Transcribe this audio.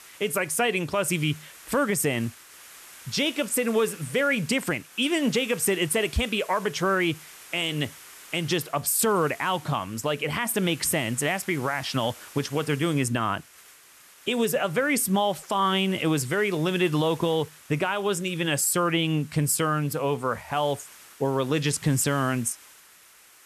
it's like citing plus EV Ferguson. Jacobson was very different. Even Jacobson, it said it can't be arbitrary and, and just absurd outcomes. Like it has to make sense. It has to be rational, which what they're doing is not. It was a very small fine. It was very limited local. The guy wasn't even asserting concerns over health or religious concerns.